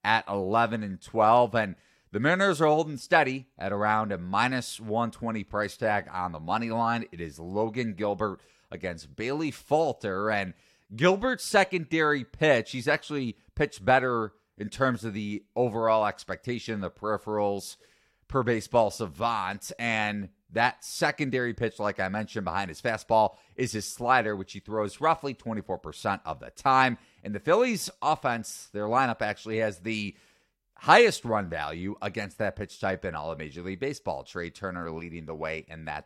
at 11 and 12 and the Mariners are holding steady at around a minus 120 price tag on the money line it is Logan Gilbert against Bailey Falter and Gilbert's secondary pitch he's actually pitched better in terms of the overall expectation the peripherals Per baseball savant. And that secondary pitch, like I mentioned, behind his fastball is his slider, which he throws roughly 24% of the time. And the Phillies' offense, their lineup actually has the highest run value against that pitch type in all of Major League Baseball. Trey Turner leading the way in